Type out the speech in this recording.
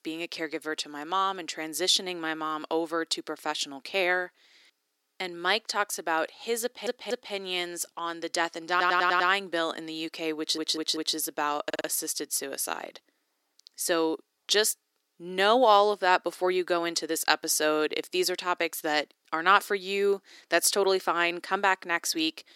being a caregiver to my mom and transitioning my mom over to professional care. And Mike talks about his opinions on the death and dying bill in the UK, which is about assisted suicide. So just know all of that before you go into this episode. If these are topics that are not for you, that's totally fine. Come back next week,